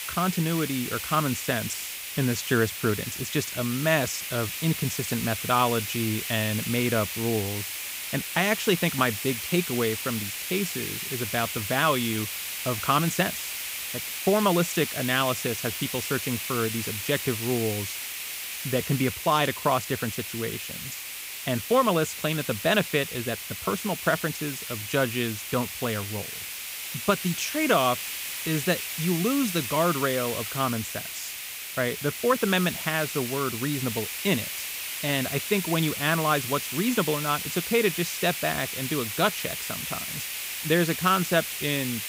continuity or common sense in this jurisprudence it's just a mess of inconsistent methodology and made-up rules and i actually think my big takeaway from these cases is about the value of common sense like formalistic analysis has people searching for these objective rules that can be applied across different situations and formalists claim that the benefit is that the personal preferences of judges don't play a role but the trade-off is that you lose the guardrail of common sense right the 4th amendment has the word reasonable in it and i think when you analyze what's reasonable or not it's okay to just step back and do a gut check sometimes there's a concept in